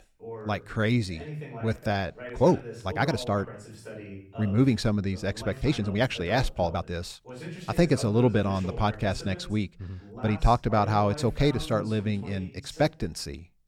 like crazy with that quote. Like, I got to start removing some of these expectations. And we actually asked Paul about this. I think it's a little bit on the podcast next week, mm-hmm. but he talked about how it's okay to start living in expectancy,